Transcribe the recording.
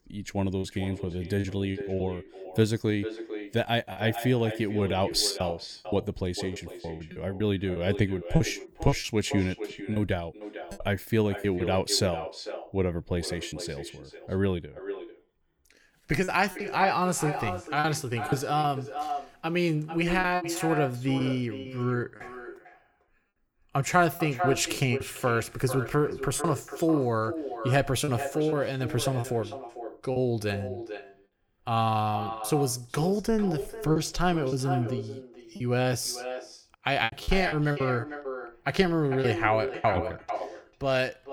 each one of those games, whether digitally or physically, that I I feel like it would outsell what the PlayStation Four would do. I really do. I think it would push push Switch units, no doubt. But I feel like it would outsell whatever PlayStation sales were. I really do. Because I think I honestly think I honestly think because um, I mean we had sort of the. R- i'm trying to think which came first because with persona 4 you had persona 4 and then persona 4 golden um, so was golden the first time it was in the us i, I can't remember i can't remember really how it how it okay. worked but